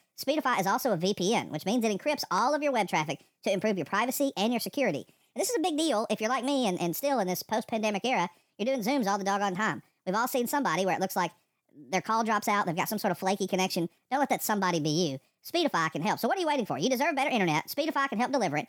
Speedify is also a VPN, which means it encrypts all of your web traffic to improve your privacy and your security. And this is a big deal if you're like me and, and still in this post pandemic era you're doing zooms all the doggone time we've all seen somebody where it looks like their call drops out they've got some sort of flaky connection don't let that somebody be you speedify can help so what are you waiting for you deserve better internet speedify can help deliver it